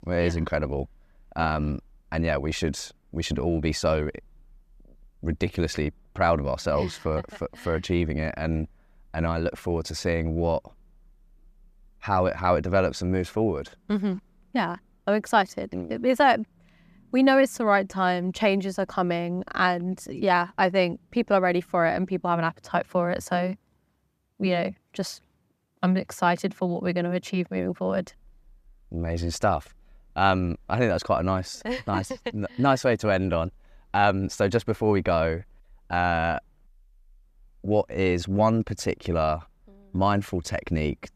it yeah. is incredible um and yeah we should we should all be so ridiculously proud of ourselves for for, for achieving it and and I look forward to seeing what, how it how it develops and moves forward. Mm-hmm. Yeah, I'm excited. It's like we know it's the right time. Changes are coming, and yeah, I think people are ready for it, and people have an appetite for it. So, you know, just I'm excited for what we're going to achieve moving forward. Amazing stuff. Um, I think that's quite a nice, nice, n- nice way to end on. Um, so, just before we go. Uh, what is one particular mindful technique